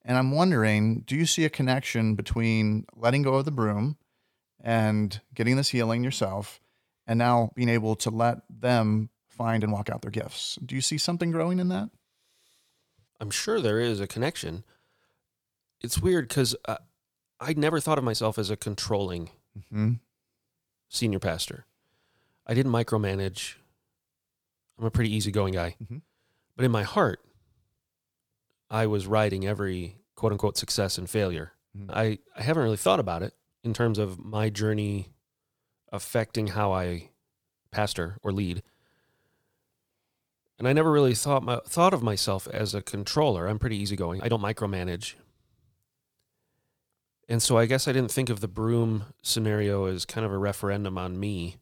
And I'm wondering do you see a connection between letting go of the broom and getting this healing yourself and now being able to let them find and walk out their gifts? Do you see something growing in that? I'm sure there is a connection. It's weird because uh, I would never thought of myself as a controlling mm-hmm. senior pastor. I didn't micromanage. I'm a pretty easygoing guy. Mm-hmm. But in my heart, I was riding every quote unquote success and failure. Mm-hmm. I, I haven't really thought about it in terms of my journey affecting how I pastor or lead. And I never really thought my, thought of myself as a controller. I'm pretty easygoing. I don't micromanage. And so I guess I didn't think of the broom scenario as kind of a referendum on me